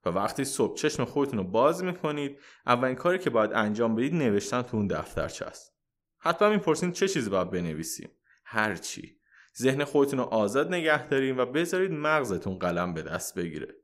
و وقتی صبح چشم خودتون رو باز میکنید اولین کاری که باید انجام بدید نوشتن تو اون دفترچه است حتما میپرسید چه چیزی باید بنویسیم هر چی ذهن خودتون رو آزاد نگه داریم و بذارید مغزتون قلم به دست بگیره